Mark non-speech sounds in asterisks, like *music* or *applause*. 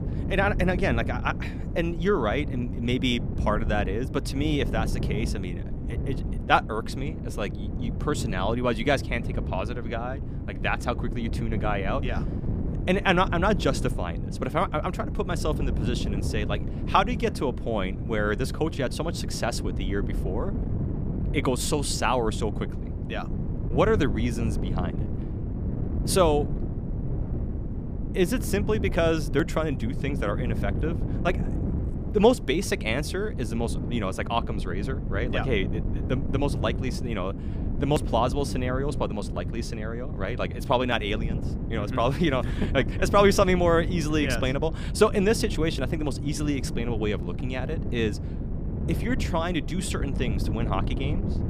and I, and again, like, I, I, and you're right, and maybe part of that is, but to me, if that's the case, I mean, it, it, that irks me. It's like you, you, personality-wise, you guys can't take a positive guy. Like that's how quickly you tune a guy out. Yeah and I'm not, I'm not justifying this but if I'm, I'm trying to put myself in the position and say like how do you get to a point where this coach you had so much success with the year before it goes so sour so quickly yeah what are the reasons behind it so is it simply because they're trying to do things that are ineffective like the most basic answer is the most you know it's like occam's razor right like yeah. hey the, the the most likely you know the most plausible scenario is probably the most likely scenario, right? Like, it's probably not aliens. You know, it's mm-hmm. probably, you know, like, it's probably something more easily *laughs* yes. explainable. So, in this situation, I think the most easily explainable way of looking at it is if you're trying to do certain things to win hockey games